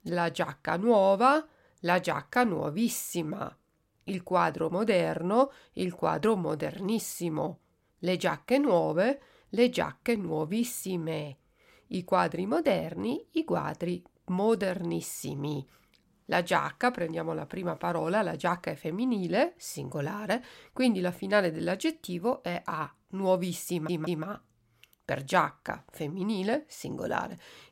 La giacca nuova. La giacca nuovissima. Il quadro moderno, il quadro modernissimo. Le giacche nuove, le giacche nuovissime. I quadri moderni, i quadri modernissimi. La giacca, prendiamo la prima parola, la giacca è femminile, singolare, quindi la finale dell'aggettivo è a nuovissima. Per giacca femminile, singolare.